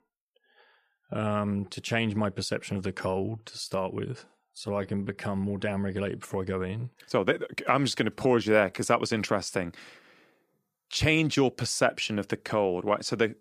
um to change my perception of the cold to start with so i can become more down regulated before i go in so th- i'm just going to pause you there cuz that was interesting Change your perception of the cold, right? So the